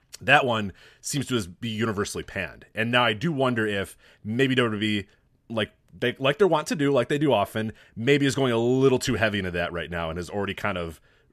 that one seems to be universally panned. And now I do wonder if maybe WWE. Like they like they want to do, like they do often. Maybe is going a little too heavy into that right now, and has already kind of